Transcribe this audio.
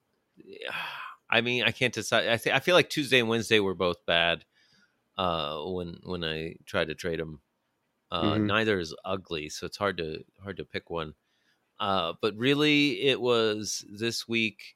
i mean i can't decide i th- i feel like tuesday and wednesday were both bad uh when when i tried to trade them uh mm-hmm. neither is ugly so it's hard to hard to pick one uh but really it was this week